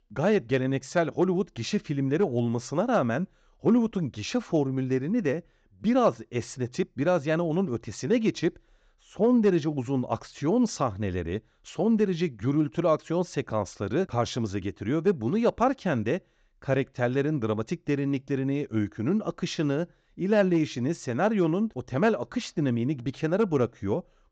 gayet geleneksel Hollywood gişe filmleri olmasına rağmen Hollywood'un gişe formüllerini de biraz esnetip biraz yani onun ötesine geçip son derece uzun aksiyon sahneleri, son derece gürültülü aksiyon sekansları karşımıza getiriyor ve bunu yaparken de karakterlerin dramatik derinliklerini, öykünün akışını, ilerleyişini, senaryonun o temel akış dinamiğini bir kenara bırakıyor.